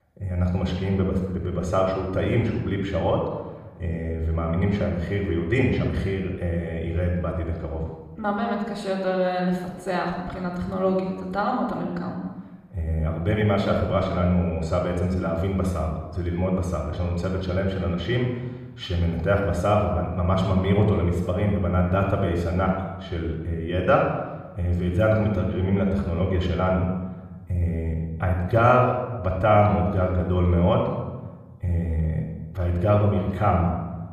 אנחנו משקיעים בבשר שהוא טעים, שהוא בלי פשרות. Uh, ומאמינים שהמחיר, ויודעים שהמחיר uh, ירד בעתיד הקרוב. מה באמת קשה יותר uh, לפצח מבחינה טכנולוגית, את הטעם או את המרקם? Uh, הרבה ממה שהחברה שלנו עושה בעצם זה להבין בשר, זה ללמוד בשר. יש לנו צוות שלם של אנשים שמנתח בשר וממש ובנ... ממיר אותו למספרים ובנה דאטה בייס ענק של uh, ידע, uh, ואת זה אנחנו מתרגמים לטכנולוגיה שלנו. Uh, האתגר בטעם הוא אתגר גדול מאוד. Uh, והאתגר במרקם